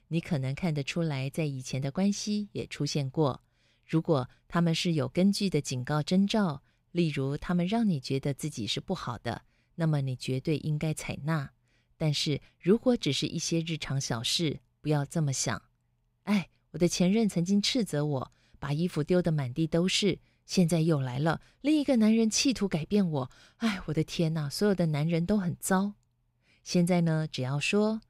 你可能看得出来，在以前的关系也出现过。如果他们是有根据的警告征兆，例如他们让你觉得自己是不好的，那么你绝对应该采纳。但是如果只是一些日常小事，不要这么想。哎。我的前任曾经斥责我，把衣服丢得满地都是。现在又来了另一个男人，企图改变我。哎，我的天哪！所有的男人都很糟。现在呢，只要说